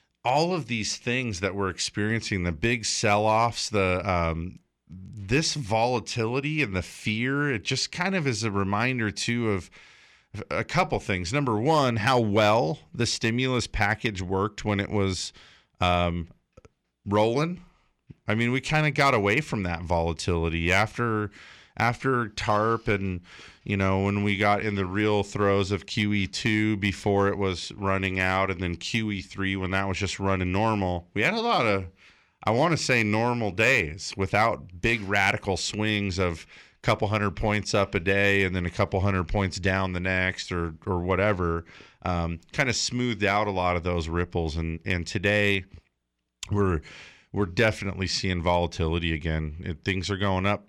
all of these things that we're experiencing the big sell-offs the um, this volatility and the fear it just kind of is a reminder too of a couple things number one how well the stimulus package worked when it was um, rolling i mean we kind of got away from that volatility after after tarp and you know when we got in the real throes of qe2 before it was running out and then qe3 when that was just running normal we had a lot of i want to say normal days without big radical swings of Couple hundred points up a day, and then a couple hundred points down the next, or or whatever, um, kind of smoothed out a lot of those ripples. And and today, we're we're definitely seeing volatility again. If things are going up,